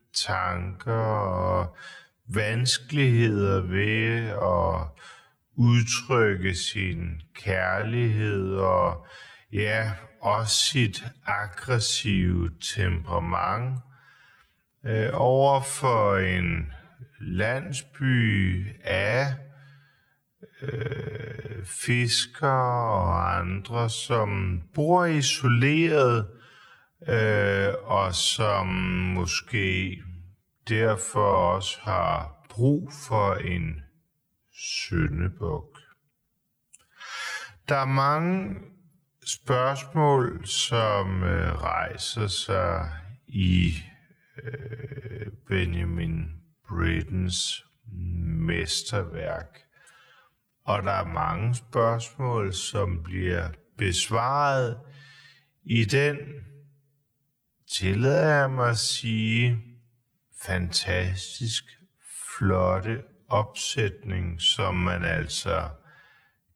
tanker og vanskeligheder ved at udtrykke sin kærlighed og ja, også sit aggressive temperament, overfor en landsby af øh, fiskere og andre, som bor isoleret øh, og som måske derfor også har brug for en søndebuk. Der er mange spørgsmål, som rejser sig i øh, Benjamin Brittens mesterværk, og der er mange spørgsmål, som bliver besvaret. I den, tillader jeg mig at sige, fantastisk flotte opsætning, som man altså